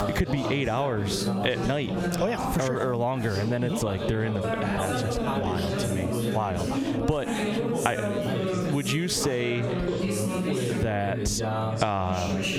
it could be eight hours at night. Oh yeah, for or, sure. or longer. And then mm-hmm. it's like they're in the, ah, It's just wild to me, wild. But I would you say that um,